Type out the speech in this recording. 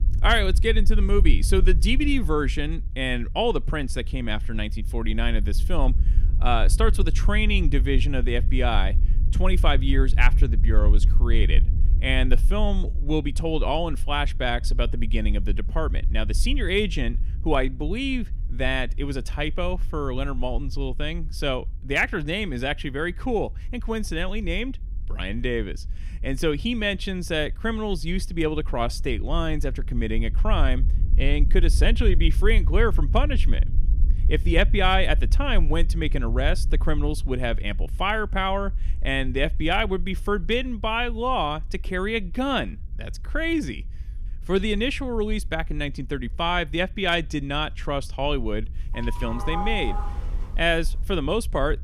All right, let's get into the movie. So the DVD version and all the prints that came after 1949 of this film uh, starts with a training division of the FBI, 25 years after the bureau was created, and the film will be told all in flashbacks about the beginning of the department. Now the senior agent, who I believe that it was a typo for Leonard Malton's little thing, so the actor's name is actually very cool and coincidentally named. Brian Davis. And so he mentions that criminals used to be able to cross state lines after committing a crime and could essentially be free and clear from punishment. If the FBI at the time went to make an arrest, the criminals would have ample firepower and the FBI would be forbidden by law to carry a gun. That's crazy. For the initial release back in 1935, the FBI did not trust Hollywood and the films they made. As for the most part,